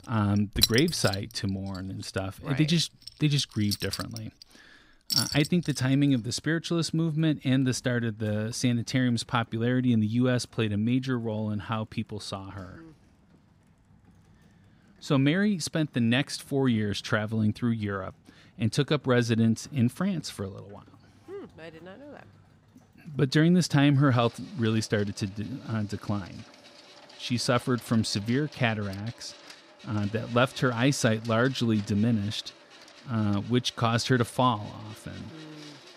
um, the gravesite to mourn and stuff right. and they just they just grieve differently uh, I think the timing of the spiritualist movement and the start of the sanitarium's popularity in the US played a major role in how people saw her. Mm. So, Mary spent the next four years traveling through Europe and took up residence in France for a little while. Mm, I did not know that. But during this time, her health really started to de- uh, decline. She suffered from severe cataracts uh, that left her eyesight largely diminished. Uh, which caused her to fall often mm. and in